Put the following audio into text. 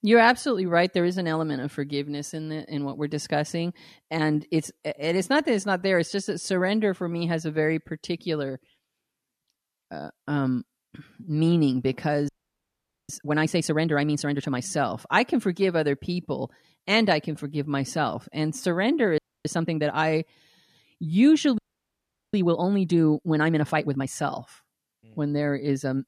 you're absolutely right. There is an element of forgiveness in the in what we're discussing, and it's it is not that it's not there. It's just that surrender for me has a very particular. Uh, um, meaning, because when I say surrender, I mean surrender to myself. I can forgive other people, and I can forgive myself. And surrender is something that I usually will only do when I'm in a fight with myself, when there is a,